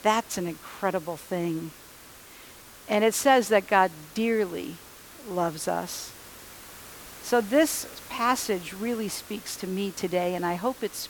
that's an incredible thing. And it says that God dearly loves us. So, this passage really speaks to me today, and I hope it